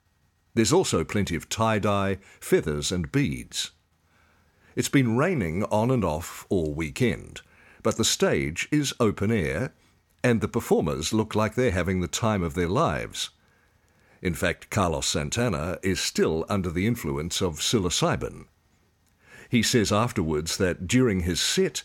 There's also plenty of tie dye, feathers, and beads. It's been raining on and off all weekend, but the stage is open air, and the performers look like they're having the time of their lives. In fact, Carlos Santana is still under the influence of psilocybin. He says afterwards that during his set,